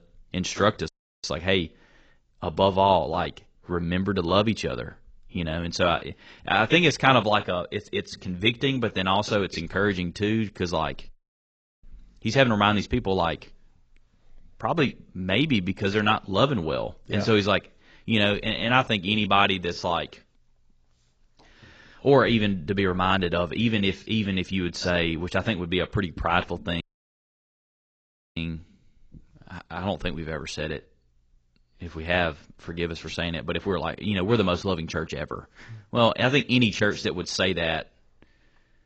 instruct us, like, "Hey, above all, like, remember to love each other." You know. And so I, I think it's kind of like a, it's it's convicting, but then also it's encouraging too, because like, He's having to remind these people, like, probably maybe because they're not loving well, yeah. and so He's like you know, and, and i think anybody that's like, or even to be reminded of, even if even if you would say, which i think would be a pretty prideful thing, I, I don't think we've ever said it. if we have, forgive us for saying it, but if we're like, you know, we're the most loving church ever. well, i think any church that would say that,